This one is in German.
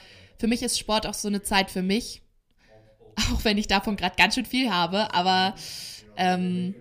für mich ist Sport auch so eine Zeit für mich. Auch wenn ich davon gerade ganz schön viel habe. Aber. Ähm,